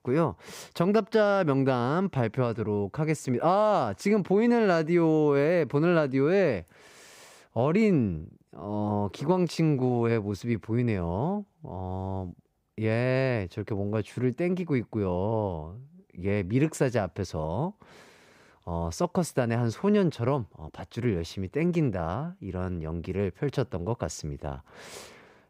정답자 명단 발표하도록 하겠습니다 아 지금 보이는 라디오에 보는 라디오에 어린 어, 기광 친구의 모습이 보이네요. 어, 예, 저렇게 뭔가 줄을 땡기고 있고요. 예, 미륵사지 앞에서, 어, 서커스단의 한 소년처럼, 어, 밧줄을 열심히 땡긴다. 이런 연기를 펼쳤던 것 같습니다.